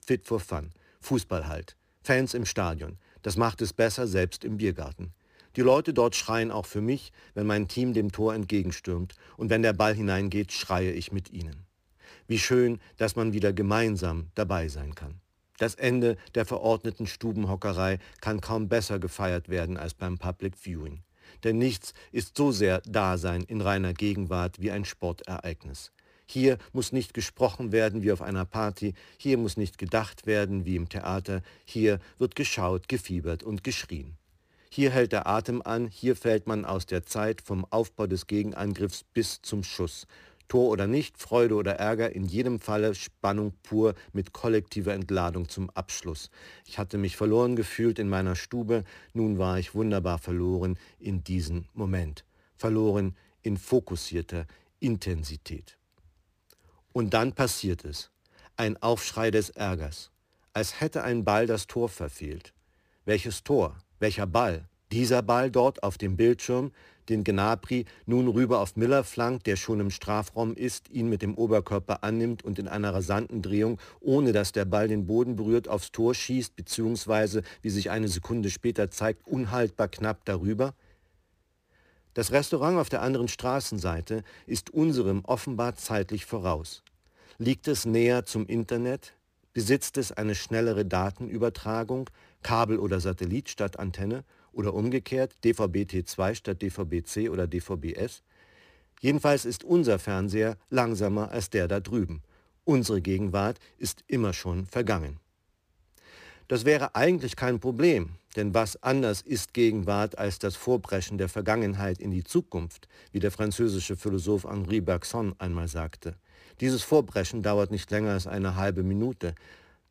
fit for fun. Fußball halt. Fans im Stadion. Das macht es besser selbst im Biergarten. Die Leute dort schreien auch für mich, wenn mein Team dem Tor entgegenstürmt. Und wenn der Ball hineingeht, schreie ich mit ihnen. Wie schön, dass man wieder gemeinsam dabei sein kann. Das Ende der verordneten Stubenhockerei kann kaum besser gefeiert werden als beim Public Viewing. Denn nichts ist so sehr Dasein in reiner Gegenwart wie ein Sportereignis. Hier muss nicht gesprochen werden wie auf einer Party, hier muss nicht gedacht werden wie im Theater, hier wird geschaut, gefiebert und geschrien. Hier hält der Atem an, hier fällt man aus der Zeit vom Aufbau des Gegenangriffs bis zum Schuss. Tor oder nicht, Freude oder Ärger, in jedem Falle Spannung pur mit kollektiver Entladung zum Abschluss. Ich hatte mich verloren gefühlt in meiner Stube, nun war ich wunderbar verloren in diesem Moment, verloren in fokussierter Intensität. Und dann passiert es, ein Aufschrei des Ärgers, als hätte ein Ball das Tor verfehlt. Welches Tor, welcher Ball, dieser Ball dort auf dem Bildschirm? den Gnabry nun rüber auf Miller flankt, der schon im Strafraum ist, ihn mit dem Oberkörper annimmt und in einer rasanten Drehung, ohne dass der Ball den Boden berührt, aufs Tor schießt, beziehungsweise wie sich eine Sekunde später zeigt, unhaltbar knapp darüber. Das Restaurant auf der anderen Straßenseite ist unserem offenbar zeitlich voraus. Liegt es näher zum Internet? Besitzt es eine schnellere Datenübertragung? Kabel oder Satellit statt Antenne oder umgekehrt DVB-T2 statt DVB-C oder DVB-S. Jedenfalls ist unser Fernseher langsamer als der da drüben. Unsere Gegenwart ist immer schon vergangen. Das wäre eigentlich kein Problem, denn was anders ist Gegenwart als das Vorbrechen der Vergangenheit in die Zukunft, wie der französische Philosoph Henri Bergson einmal sagte. Dieses Vorbrechen dauert nicht länger als eine halbe Minute